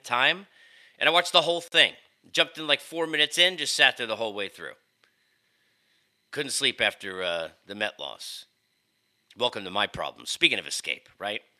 time. And I watched the whole thing. Jumped in like four minutes in, just sat there the whole way through. Couldn't sleep after uh, the Met loss. Welcome to my problems. Speaking of escape, right?